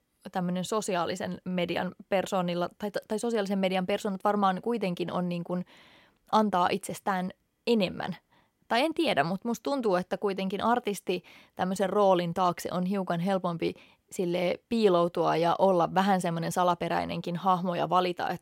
tämmöinen sosiaalisen median persoonilla, tai, t- tai, sosiaalisen median persoonat varmaan kuitenkin on niin kuin antaa itsestään enemmän. Tai en tiedä, mutta musta tuntuu, että kuitenkin artisti tämmöisen roolin taakse on hiukan helpompi sille piiloutua ja olla vähän semmoinen salaperäinenkin hahmo ja valita,